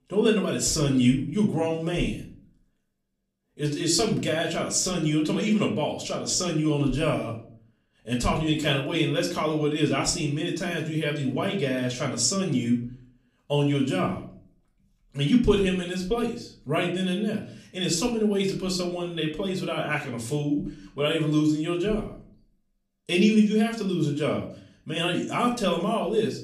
Don't let nobody sun you. You're a grown man. Is some guy trying to sun you? I'm talking about even a boss try to sun you on the job and talk to you any kind of way. And let's call it what it is. I've seen many times you have these white guys trying to sun you on your job. And you put him in his place right then and there. And there's so many ways to put someone in their place without acting a fool, without even losing your job. And even if you have to lose a job, man, I I'll tell him all this.